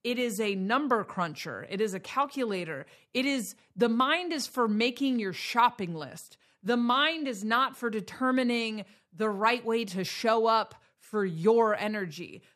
It is a number cruncher. It is a calculator. It is the mind is for making your shopping list. The mind is not for determining the right way to show up for your energy.